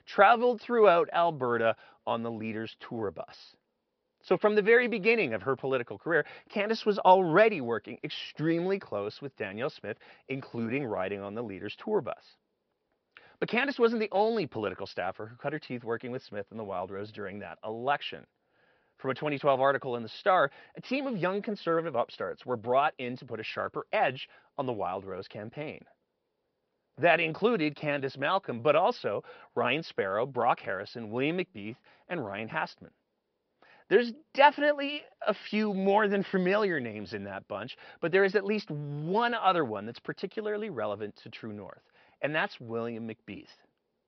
traveled throughout Alberta on the Leader's Tour bus. So, from the very beginning of her political career, Candace was already working extremely close with Danielle Smith, including riding on the Leader's Tour bus. But Candace wasn't the only political staffer who cut her teeth working with Smith and the Wild Rose during that election. From a 2012 article in The Star, a team of young conservative upstarts were brought in to put a sharper edge on the Wild Rose campaign. That included Candace Malcolm, but also Ryan Sparrow, Brock Harrison, William McBeath, and Ryan Hastman. There's definitely a few more than familiar names in that bunch, but there is at least one other one that's particularly relevant to True North and that's William McBeath